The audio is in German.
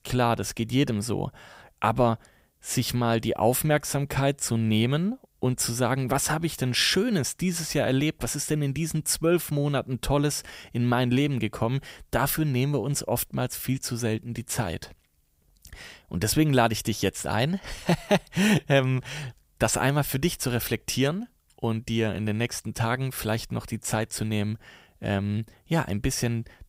klar, das geht jedem so. Aber sich mal die Aufmerksamkeit zu nehmen und zu sagen, was habe ich denn Schönes dieses Jahr erlebt? Was ist denn in diesen zwölf Monaten Tolles in mein Leben gekommen? Dafür nehmen wir uns oftmals viel zu selten die Zeit. Und deswegen lade ich dich jetzt ein. ähm, das einmal für dich zu reflektieren und dir in den nächsten Tagen vielleicht noch die Zeit zu nehmen, ähm, ja, ein bisschen